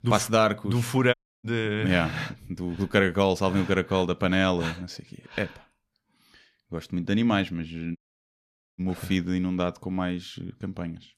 do passe fu- de arcos do furão de yeah, do, do caracol salvem o caracol da panela não assim. aqui gosto muito de animais mas preciso do meu feed inundado com mais campanhas